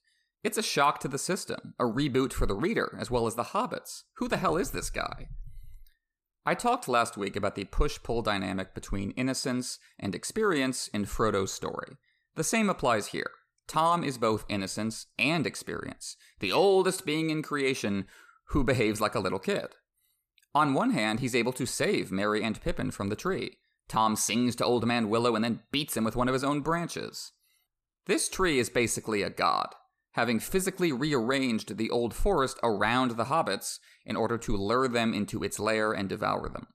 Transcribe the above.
It's a shock to the system, a reboot for the reader, as well as the hobbits. Who the hell is this guy? I talked last week about the push-pull dynamic between innocence and experience in Frodo's story. The same applies here. Tom is both innocence and experience, the oldest being in creation who behaves like a little kid. On one hand, he's able to save Mary and Pippin from the tree. Tom sings to Old Man Willow and then beats him with one of his own branches. This tree is basically a god. Having physically rearranged the old forest around the hobbits in order to lure them into its lair and devour them.